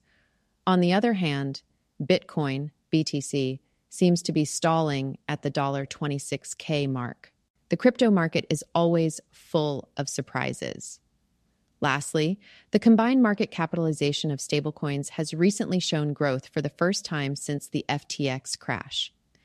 On the other hand, Bitcoin BTC seems to be stalling at the dollar twenty six K mark. The crypto market is always full of surprises. Lastly, the combined market capitalization of stablecoins has recently shown growth for the first time since the FTX crash.